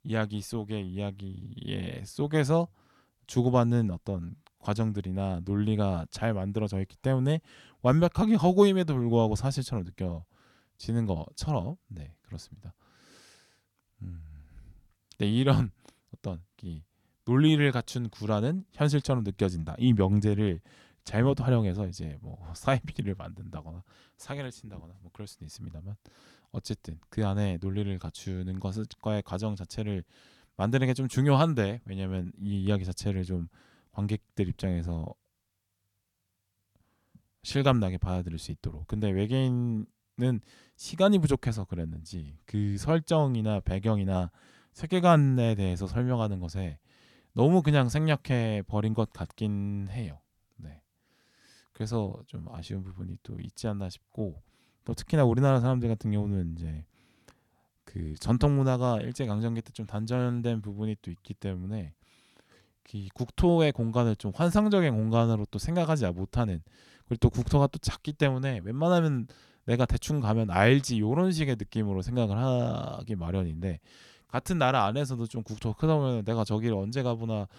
이야기 속의 이야기의 속에서 주고받는 어떤 과정들이나 논리가 잘 만들어져 있기 때문에 완벽하게 허구임에도 불구하고 사실처럼 느껴지는 것처럼 네 그렇습니다. 음네 이런 어떤 이 논리를 갖춘 구라는 현실처럼 느껴진다. 이 명제를 잘못 활용해서 이제 뭐 사이비를 만든다거나 사기를 친다거나 뭐 그럴 수도 있습니다만 어쨌든 그 안에 논리를 갖추는 것과의 과정 자체를 만드는 게좀 중요한데 왜냐면이 이야기 자체를 좀 관객들 입장에서 실감나게 받아들일 수 있도록. 근데 외계인은 시간이 부족해서 그랬는지 그 설정이나 배경이나 세계관에 대해서 설명하는 것에 너무 그냥 생략해 버린 것 같긴 해요. 네. 그래서 좀 아쉬운 부분이 또 있지 않나 싶고 또 특히나 우리나라 사람들 같은 경우는 이제. 그 전통 문화가 일제 강점기 때좀 단절된 부분이 또 있기 때문에, 그 국토의 공간을 좀 환상적인 공간으로 또 생각하지 못하는, 그리고 또 국토가 또 작기 때문에, 웬만하면 내가 대충 가면 알지 이런 식의 느낌으로 생각을 하기 마련인데. 같은 나라 안에서도 좀 국적 크다 보면 내가 저기를 언제 가보나